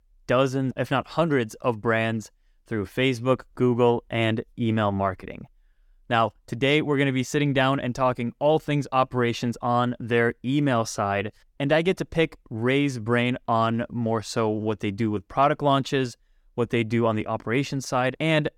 dozens, if not hundreds, of brands through Facebook, Google, and email marketing. Now, today we're going to be sitting down and talking all things operations on their email side. And I get to pick Ray's brain on more so what they do with product launches, what they do on the operations side, and